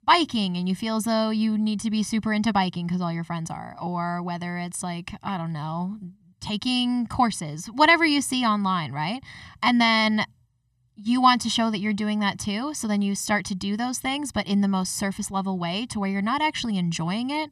biking and you feel as though you need to be super into biking because all your friends are or whether it's like i don't know taking courses whatever you see online right and then you want to show that you're doing that too so then you start to do those things but in the most surface level way to where you're not actually enjoying it